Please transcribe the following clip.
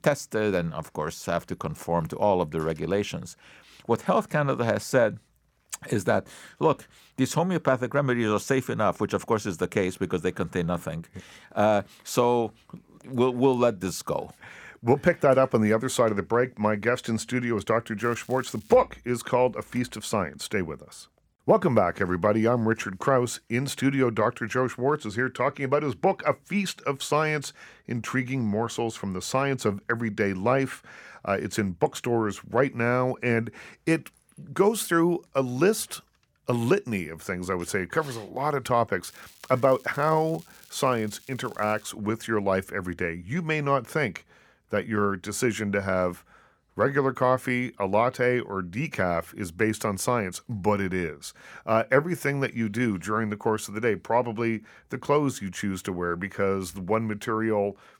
tested and, of course, have to conform to all of the regulations. What Health Canada has said. Is that, look, these homeopathic remedies are safe enough, which of course is the case because they contain nothing. Uh, so we'll, we'll let this go. We'll pick that up on the other side of the break. My guest in studio is Dr. Joe Schwartz. The book is called A Feast of Science. Stay with us. Welcome back, everybody. I'm Richard Kraus In studio, Dr. Joe Schwartz is here talking about his book, A Feast of Science Intriguing Morsels from the Science of Everyday Life. Uh, it's in bookstores right now and it Goes through a list, a litany of things, I would say. It covers a lot of topics about how science interacts with your life every day. You may not think that your decision to have regular coffee, a latte, or decaf is based on science, but it is. Uh, everything that you do during the course of the day, probably the clothes you choose to wear, because the one material